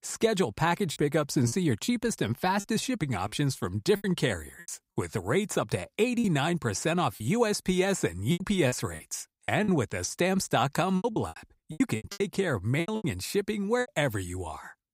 Schedule package pickups and see your cheapest and fastest shipping options from different carriers. With rates up to 89% off USPS and UPS rates. And with the Stamps.com mobile app, you can take care of mailing and shipping wherever you are.